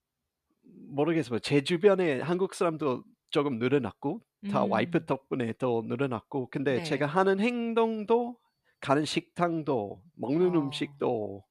모르겠어요 제 주변에 한국 사람도 조금 늘어났고 다 음. 와이프 덕분에 또 늘어났고 근데 네. 제가 하는 행동도 가는 식당도 먹는 오. 음식도.